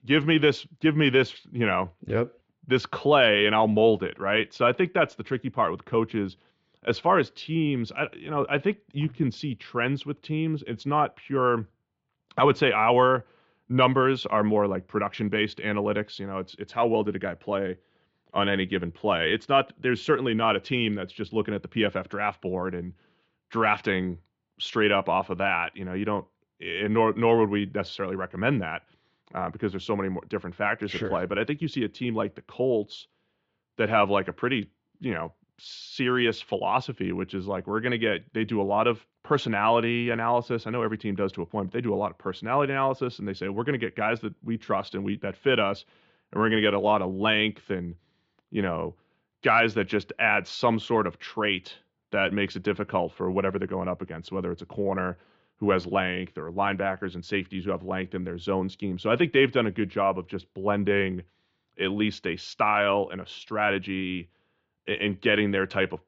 Give me this. Give me this. You know, yep. this clay, and I'll mold it right." So I think that's the tricky part with coaches. As far as teams, I, you know, I think you can see trends with teams. It's not pure. I would say our numbers are more like production-based analytics. You know, it's it's how well did a guy play on any given play. It's not. There's certainly not a team that's just looking at the PFF draft board and drafting straight up off of that. You know, you don't, nor nor would we necessarily recommend that uh, because there's so many more different factors sure. to play. But I think you see a team like the Colts that have like a pretty, you know serious philosophy which is like we're going to get they do a lot of personality analysis I know every team does to a point but they do a lot of personality analysis and they say we're going to get guys that we trust and we that fit us and we're going to get a lot of length and you know guys that just add some sort of trait that makes it difficult for whatever they're going up against so whether it's a corner who has length or linebackers and safeties who have length in their zone scheme so I think they've done a good job of just blending at least a style and a strategy and getting their type of